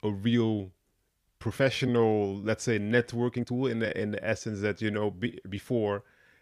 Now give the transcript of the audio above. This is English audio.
a real professional let's say networking tool in the in the essence that you know be, before